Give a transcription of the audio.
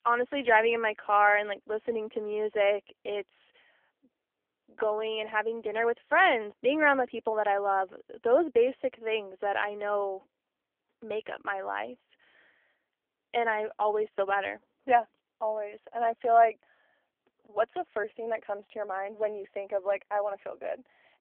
honestly driving in my car and like listening to music, it's going and having dinner with friends, being around the people that I love. Those basic things that I know make up my life and i always feel better. Yeah, always. And i feel like what's the first thing that comes to your mind when you think of like i want to feel good?